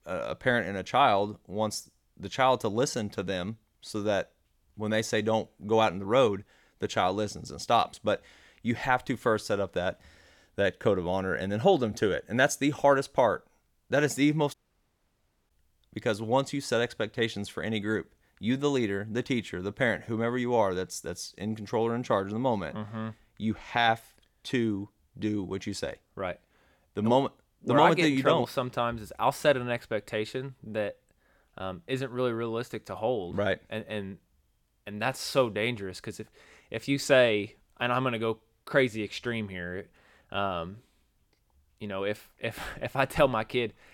a parent and a child wants the child to listen to them so that when they say don't go out in the road, the child listens and stops but you have to first set up that that code of honor and then hold them to it and that's the hardest part. That is the most Because once you set expectations for any group, you, the leader, the teacher, the parent, whomever you are that's that's in control or in charge in the moment, mm-hmm. you have to do what you say. Right. The and moment. The moment I get that in you trouble don't sometimes is I'll set an expectation that um, isn't really realistic to hold. Right. And and and that's so dangerous because if if you say and I'm going to go crazy extreme here, um, you know if if if I tell my kid.